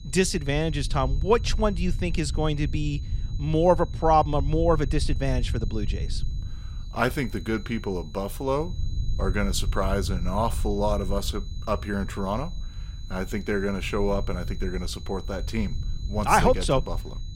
disadvantages, Tom, which one do you think is going to be more of a problem or more of a disadvantage for the Blue Jays? I think the good people of Buffalo are going to surprise an awful lot of us up here in Toronto. And I think they're going to show up, and I think they're going to support that team. Once I they hope get so. To Buffalo,